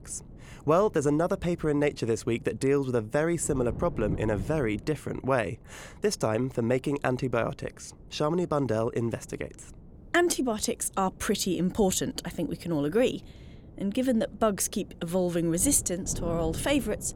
Well, there's another paper in Nature this week that deals with a very similar problem in a very different way. This time for making antibiotics. Sharmini Bundel investigates. Antibiotics are pretty important, I think we can all agree. And given that bugs keep evolving resistance to our old favourites,